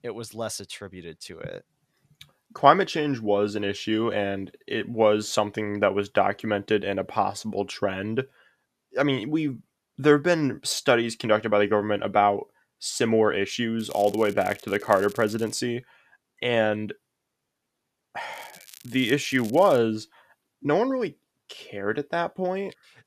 It was less attributed to it. Climate change was an issue and it was something that was documented and a possible trend. I mean, we there have been studies conducted by the government about similar issues all the way back to the Carter presidency. And the issue was no one really cared at that point.